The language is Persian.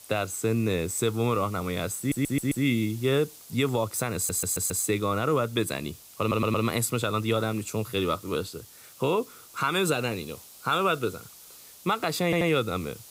در سن سوم راهنمایی هستی یه یه واکسن سگانه رو باید بزنی حالا من اسمش الان یادم نیست چون خیلی وقت گذشته خب همه زدن اینو همه باید بزنن من قشن یادمه